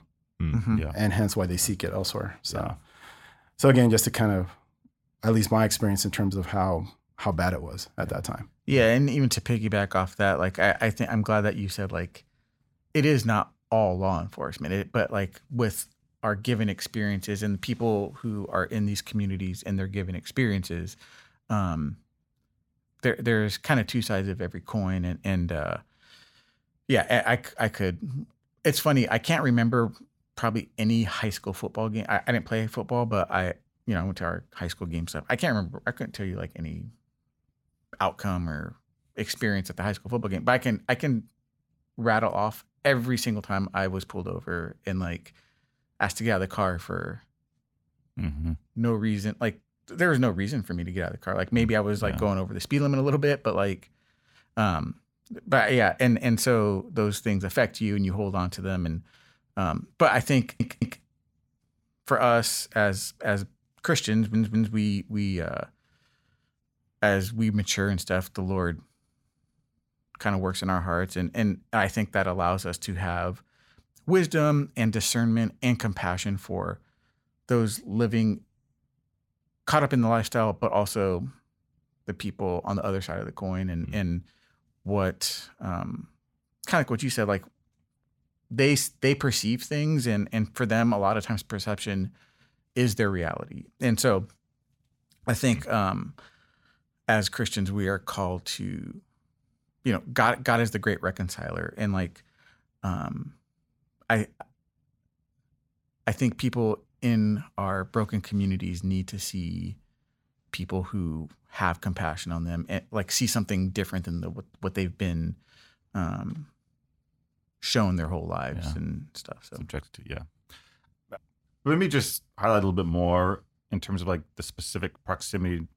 Mm-hmm. and hence why they seek it elsewhere so, yeah. so again just to kind of at least my experience in terms of how, how bad it was at that time yeah and even to piggyback off that like i, I think i'm glad that you said like it is not all law enforcement it, but like with our given experiences and people who are in these communities and their given experiences um there, there's kind of two sides of every coin and and uh yeah i i could it's funny i can't remember probably any high school football game. I, I didn't play football, but I you know, I went to our high school game stuff. I can't remember I couldn't tell you like any outcome or experience at the high school football game. But I can I can rattle off every single time I was pulled over and like asked to get out of the car for mm-hmm. no reason. Like there was no reason for me to get out of the car. Like maybe I was like yeah. going over the speed limit a little bit, but like um, but yeah, and and so those things affect you and you hold on to them and um, but I think, for us as as Christians, we we uh, as we mature and stuff, the Lord kind of works in our hearts, and, and I think that allows us to have wisdom and discernment and compassion for those living caught up in the lifestyle, but also the people on the other side of the coin, and mm-hmm. and what um, kind of like what you said, like. They they perceive things and and for them a lot of times perception is their reality and so I think um, as Christians we are called to you know God God is the great reconciler and like um, I I think people in our broken communities need to see people who have compassion on them and like see something different than the what, what they've been. Um, shown their whole lives yeah. and stuff. So. Subjected to, yeah. Let me just highlight a little bit more in terms of like the specific proximity